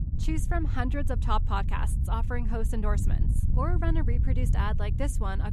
Choose from hundreds of top podcasts offering host endorsements, or run a reproduced ad like this one